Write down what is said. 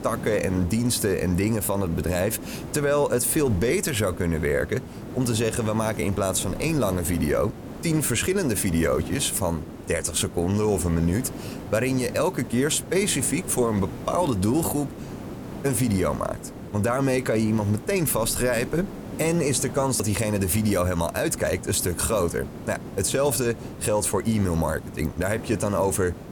takken en diensten en dingen van het bedrijf. Terwijl het veel beter zou kunnen werken om te zeggen, we maken in plaats van één lange video, tien verschillende videootjes van 30 seconden of een minuut. Waarin je elke keer specifiek voor een bepaalde doelgroep een video maakt. Want daarmee kan je iemand meteen vastgrijpen. En is de kans dat diegene de video helemaal uitkijkt een stuk groter. Nou, hetzelfde geldt voor e-mailmarketing. Daar heb je het dan over